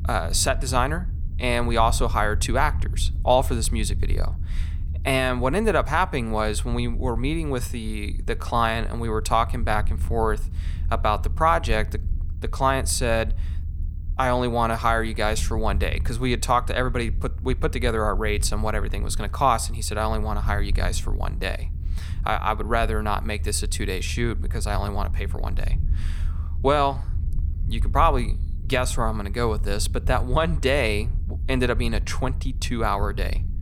a set designer and we also hired two actors all for this music video and what ended up happening was when we were meeting with the the client and we were talking back and forth about the project the, the client said i only want to hire you guys for one day because we had talked to everybody put we put together our rates and what everything was going to cost and he said i only want to hire you guys for one day I, I would rather not make this a two-day shoot because I only want to pay for one day Well, you could probably guess where I'm going to go with this, but that one day ended up being a 22 hour day.